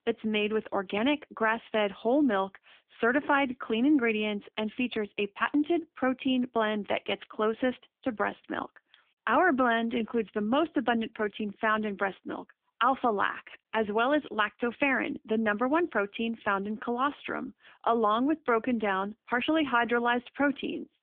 that's made with organic grass-fed whole milk certified clean ingredients and features a patented protein blend that gets closest to breast milk our blend includes the most abundant protein found in breast milk alpha-lac as well as lactoferrin the number one protein found in colostrum along with broken down partially hydrolyzed proteins